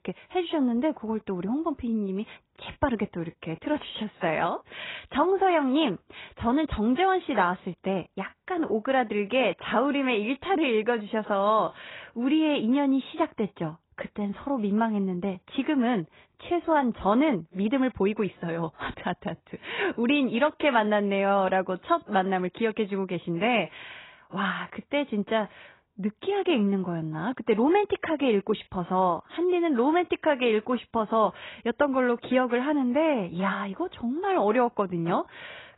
해주셨는데, 그걸 또 우리 홍범 피님이 재빠르게 또 이렇게 틀어주셨어요. 정서영님, 저는 정재원 씨 나왔을 때 약간 오그라들게 자우림의 일탈을 읽어주셔서 우리의 인연이 시작됐죠. 그땐 서로 민망했는데 지금은 최소한 저는 믿음을 보이고 있어요. 하트, 하트, 하트. 우린 이렇게 만났네요. 라고 첫 만남을 기억해주고 계신데, 와, 그때 진짜 느끼하게 읽는 거였나? 그때 로맨틱하게 읽고 싶어서, 한디는 로맨틱하게 읽고 싶어서 였던 걸로 기억을 하는데, 이야, 이거 정말 어려웠거든요.